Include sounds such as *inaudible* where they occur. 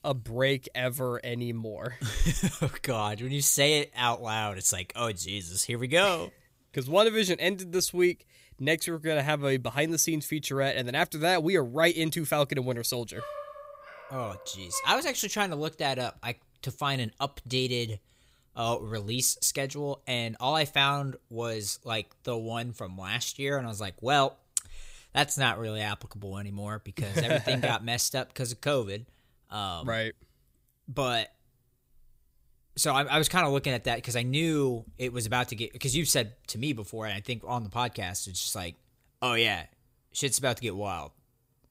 a break ever anymore. *laughs* oh God! When you say it out loud, it's like, oh Jesus, here we go. Because one division ended this week. Next, we're gonna have a behind-the-scenes featurette, and then after that, we are right into Falcon and Winter Soldier. Oh geez, I was actually trying to look that up I, to find an updated uh, release schedule, and all I found was like the one from last year, and I was like, well. That's not really applicable anymore because everything *laughs* got messed up because of COVID. Um, right. But so I, I was kind of looking at that because I knew it was about to get. Because you've said to me before, and I think on the podcast, it's just like, oh yeah, shit's about to get wild.